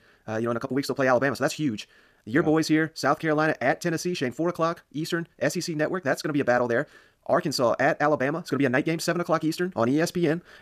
uh, you know, in a couple weeks they'll play Alabama. So that's huge. Your yeah. boys here, South Carolina at Tennessee. Shane, 4 o'clock Eastern. SEC network that's gonna be a battle there Arkansas at Alabama it's gonna be a night game seven o'clock Eastern on ESPN